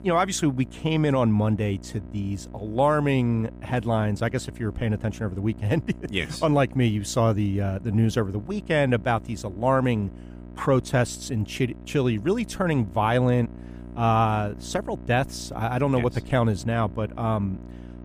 you know, obviously, we came in on Monday to these alarming headlines. I guess if you're paying attention over the weekend. Yes. unlike me, you saw the uh, the news over the weekend about these alarming protests in Ch- Chile, really turning violent, uh, several deaths. I, I don't know yes. what the count is now, but um,